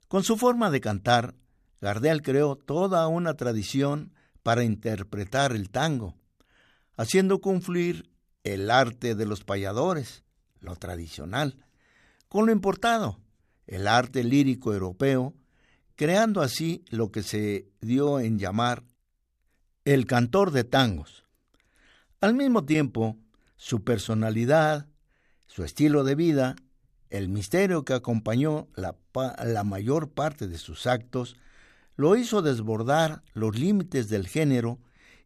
Con su forma de cantar, Gardel creó toda una tradición para interpretar el tango, haciendo confluir el arte de los payadores, lo tradicional, con lo importado, el arte lírico europeo, creando así lo que se dio en llamar el cantor de tangos. Al mismo tiempo, su personalidad, su estilo de vida, el misterio que acompañó la, la mayor parte de sus actos, lo hizo desbordar los límites del género